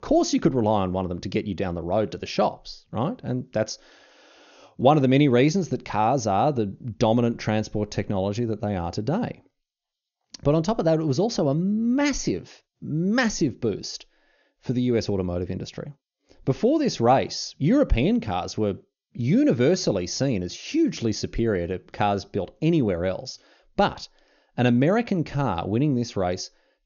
course, you could rely on one of them to get you down the road to the shops, right? And that's one of the many reasons that cars are the dominant transport technology that they are today. But on top of that, it was also a massive, massive boost for the US automotive industry. Before this race, European cars were universally seen as hugely superior to cars built anywhere else. But an American car winning this race